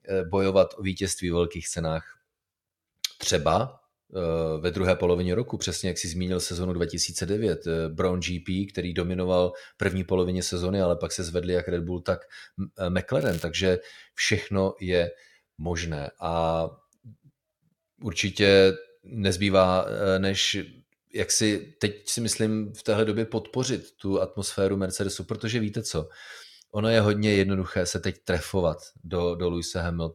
bojovat o vítězství v velkých cenách. Třeba ve druhé polovině roku, přesně jak jsi zmínil sezonu 2009, Brown GP, který dominoval první polovině sezony, ale pak se zvedli jak Red Bull, tak McLaren, takže všechno je možné. A určitě nezbývá než jak si, teď si myslím v téhle době podpořit tu atmosféru Mercedesu, protože víte co, ono je hodně jednoduché se teď trefovat do, do Luisa